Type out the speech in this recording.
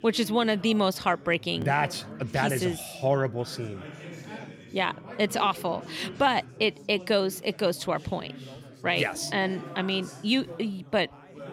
Which is one of the most heartbreaking. That's that pieces. is a horrible scene. Yeah, it's awful. But it it goes it goes to our point, right? Yes. And I mean, you but